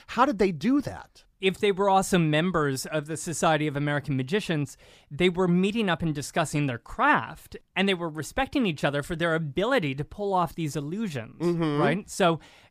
how did they do that if they were also members of the society of american magicians they were meeting up and discussing their craft and they were respecting each other for their ability to pull off these illusions mm-hmm. right so